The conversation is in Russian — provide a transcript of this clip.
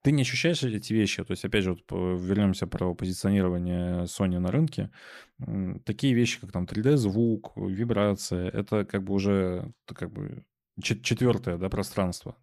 ты не ощущаешь эти вещи. То есть, опять же, вернемся про позиционирование Sony на рынке. Такие вещи, как там 3D-звук, вибрация, это как бы уже как бы четвертое да, пространство.